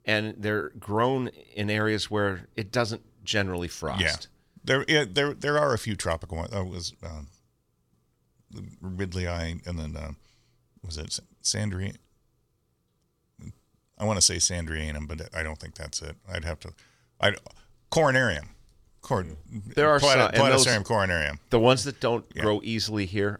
and they're grown in areas where it doesn't generally frost. Yeah, there, it, there, there, are a few tropical ones. That oh, was uh, eye and then uh, was it Sandrianum? I want to say Sandrianum, but I don't think that's it. I'd have to. I Coronarium. Cord, there are quite some. Platantherum coronarium. The ones that don't yeah. grow easily here